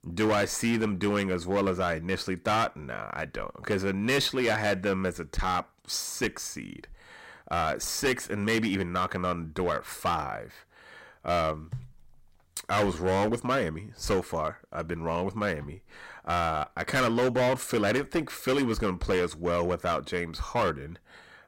do I see them doing as well as I initially thought? No, nah, I don't. Because initially I had them as a top six seed, uh, six, and maybe even knocking on the door at five. Um, I was wrong with Miami so far. I've been wrong with Miami. Uh, I kind of lowballed Philly. I didn't think Philly was going to play as well without James Harden.